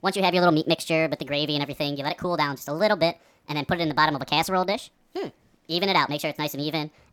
once you have your little meat mixture with the gravy and everything you let it cool down just a little bit and then put it in the bottom of a casserole dish hmm even it out make sure it's nice and even